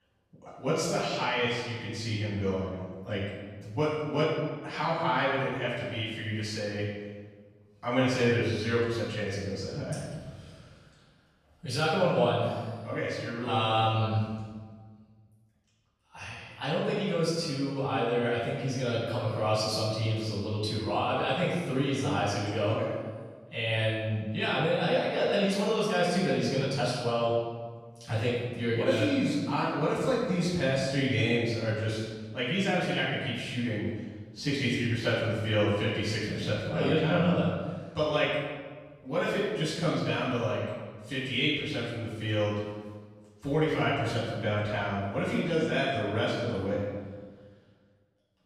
what's the highest you can see him going like what what how high would it have to be for you to say I'm gonna say there's a zero percent chance he goes that high. He's not going one. Okay, so you're ruling. Um, I, I don't think he goes two either. I think he's gonna come across to some teams as a little too raw. I, I think three is the highest he would go. Okay, and yeah, I mean, I, I guess I mean, he's one of those guys too that he's gonna test well. I think you're. What going if to- he's on? What if like these past three games are just like he's obviously not gonna keep shooting. Sixty-three percent from the field, fifty-six percent from well, downtown. I don't know that, but like, what if it just comes down to like fifty-eight percent from the field, forty-five percent from downtown? What if he does that the rest of the way?